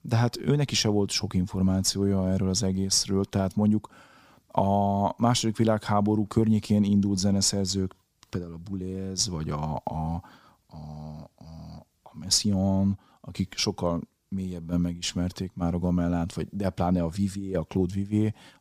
de hát őnek is se volt sok információja erről az egészről. Tehát mondjuk a második világháború környékén indult zeneszerzők, például a Bulez, vagy a, a, a, a, a Messian, akik sokkal mélyebben megismerték már a vagy de pláne a Vivé, a Claude Vivé,